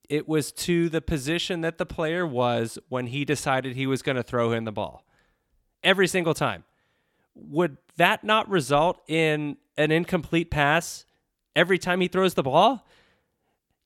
it was to the position that the player was when he decided he was going to throw in the ball, every single time, would that not result in an incomplete pass every time he throws the ball?